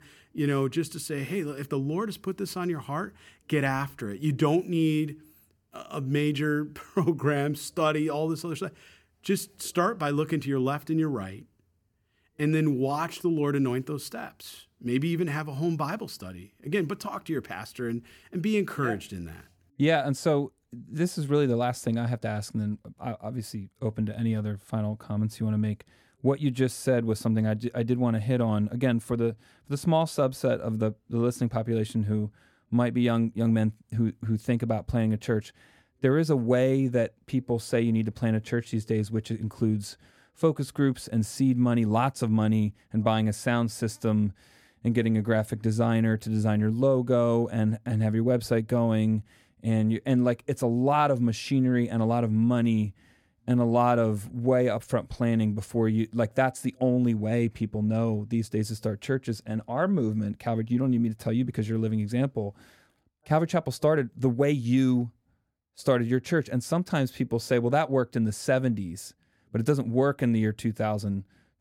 you know just to say hey if the lord has put this on your heart get after it you don't need a major program study all this other stuff just start by looking to your left and your right and then watch the lord anoint those steps maybe even have a home bible study again but talk to your pastor and and be encouraged yeah. in that yeah and so this is really the last thing I have to ask, and then i obviously open to any other final comments you want to make. What you just said was something I, d- I did want to hit on again for the for the small subset of the, the listening population who might be young young men who, who think about planning a church. There is a way that people say you need to plan a church these days, which includes focus groups and seed money, lots of money and buying a sound system and getting a graphic designer to design your logo and and have your website going. And, you, and like, it's a lot of machinery and a lot of money and a lot of way upfront planning before you, like, that's the only way people know these days to start churches. And our movement, Calvary, you don't need me to tell you because you're a living example. Calvary Chapel started the way you started your church. And sometimes people say, well, that worked in the 70s, but it doesn't work in the year